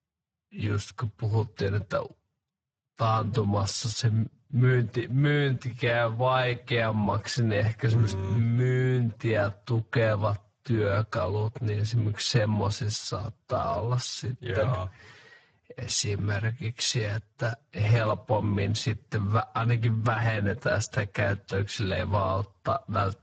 just kun puhuttiin, että taantumassa se myynti, käy vaikeammaksi, niin ehkä mm. myyntiä tukevat työkalut, niin esimerkiksi semmoisissa saattaa olla sitten Joo. esimerkiksi, että helpommin sitten ainakin vähennetään sitä käyttöyksille, ei vaan ottaa